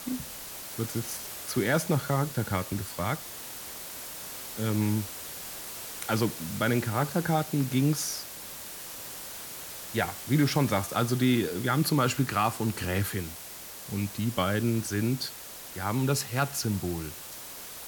Du hast jetzt zuerst nach Charakterkarten gefragt. Ähm, also bei den Charakterkarten ging es, ja, wie du schon sagst, also die, wir haben zum Beispiel Graf und Gräfin. Und die beiden sind, die haben das Herzsymbol.